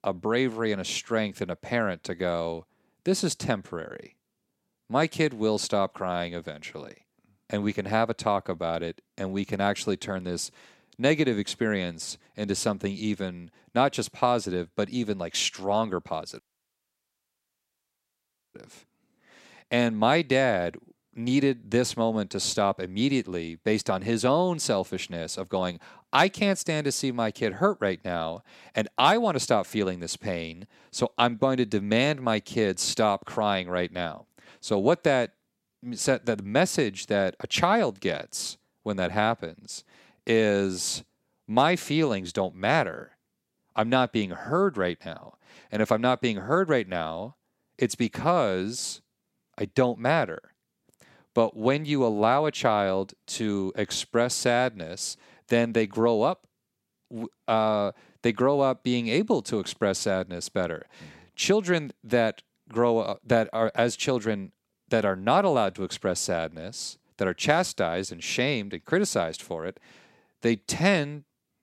a bravery and a strength in a parent to go, This is temporary. My kid will stop crying eventually. And we can have a talk about it. And we can actually turn this negative experience into something even not just positive, but even like stronger positive. And my dad needed this moment to stop immediately based on his own selfishness of going i can't stand to see my kid hurt right now and i want to stop feeling this pain so i'm going to demand my kids stop crying right now so what that said the message that a child gets when that happens is my feelings don't matter i'm not being heard right now and if i'm not being heard right now it's because i don't matter but when you allow a child to express sadness, then they grow up. Uh, they grow up being able to express sadness better. Children that grow up, that are as children that are not allowed to express sadness, that are chastised and shamed and criticized for it, they tend